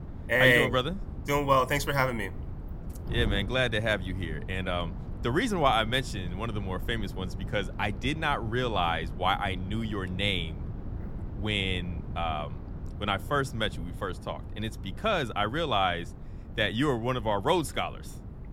brother? Doing well. Thanks for having me. Yeah, man, glad to have you here. And um, the reason why I mentioned one of the more famous ones is because I did not realize why I knew your name when um, when I first met you. We first talked, and it's because I realized that you are one of our Rhodes Scholars.